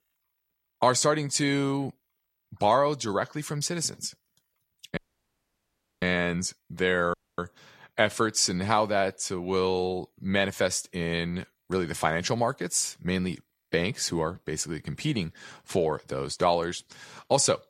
are starting to borrow directly from citizens and their efforts, and how that will manifest in Really, the financial markets, mainly banks, who are basically competing for those dollars. Also,